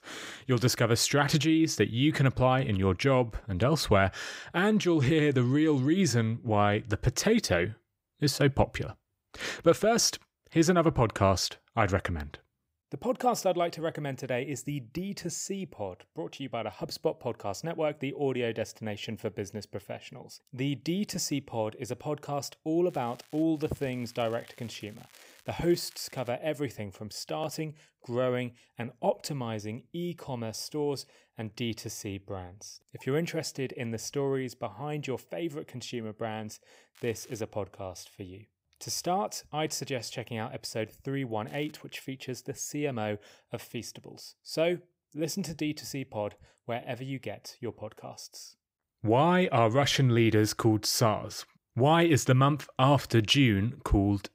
You'll discover strategies that you can apply in your job and elsewhere, and you'll hear the real reason why the potato is so popular. But first, here's another podcast I'd recommend. The podcast I'd like to recommend today is the D2C Pod, brought to you by the HubSpot Podcast Network, the audio destination for business professionals. The D2C Pod is a podcast all about all the things direct to consumer. The hosts cover everything from starting, growing, and optimizing e commerce stores and D2C brands. If you're interested in the stories behind your favorite consumer brands, this is a podcast for you. To start, I'd suggest checking out episode 318, which features the CMO of Feastables. So listen to D2C Pod wherever you get your podcasts. Why are Russian leaders called SARS? Why is the month after June called